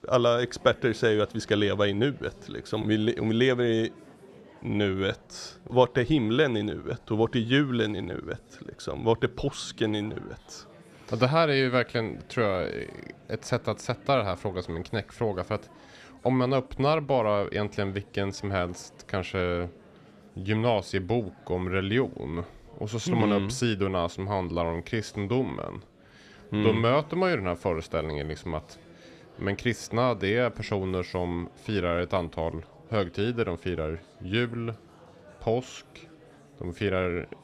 Alla experter säger ju att vi ska leva i nuet. Liksom. Vi le- om vi lever i nuet, vart är himlen i nuet? Och vart är julen i nuet? Liksom. Vart är påsken i nuet? Ja, det här är ju verkligen, tror jag, ett sätt att sätta det här frågan som en knäckfråga. För att om man öppnar bara egentligen vilken som helst kanske gymnasiebok om religion. Och så slår mm. man upp sidorna som handlar om kristendomen. Mm. Då möter man ju den här föreställningen liksom att men kristna, det är personer som firar ett antal högtider. De firar jul, påsk, de firar